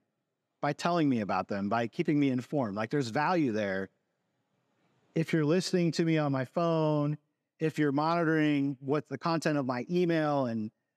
by telling me about them, by keeping me informed. Like there's value there. If you're listening to me on my phone, if you're monitoring what the content of my email, and